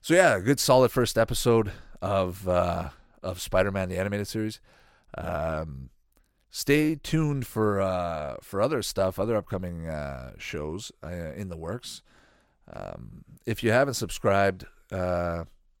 so yeah, a good solid first episode of uh, of Spider-Man: The Animated Series. Um, stay tuned for uh, for other stuff, other upcoming uh, shows uh, in the works. Um, if you haven't subscribed. Uh,